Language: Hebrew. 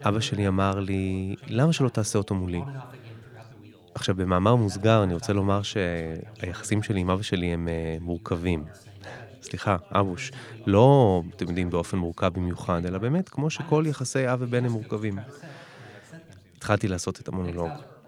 אבא שלי אמר לי, למה שלא תעשה אותו מולי? עכשיו, במאמר מוסגר, אני רוצה לומר שהיחסים שלי עם אבא שלי הם uh, מורכבים. סליחה, אבוש, לא, אתם יודעים, באופן מורכב במיוחד, אלא באמת, כמו שכל יחסי אב ובן הם מורכבים. התחלתי לעשות את המונולוג.